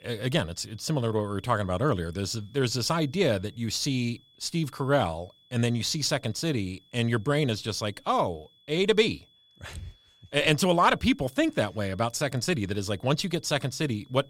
again, it's, it's similar to what we were talking about earlier. There's there's this idea that you see Steve Carell and then you see Second City, and your brain is just like, oh, A to B. Right. And so, a lot of people think that way about Second City. That is, like, once you get Second City, what